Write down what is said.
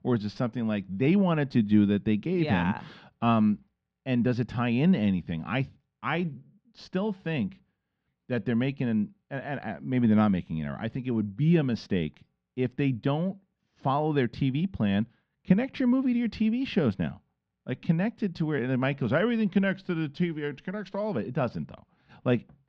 or is this something like they wanted to do that they gave yeah. him? Um, and does it tie into anything? I I still think that they're making an, and, and, and maybe they're not making an error. I think it would be a mistake if they don't. Follow their TV plan. Connect your movie to your TV shows now. Like connect it to where? And then Mike goes, everything connects to the TV. It connects to all of it. It doesn't though. Like,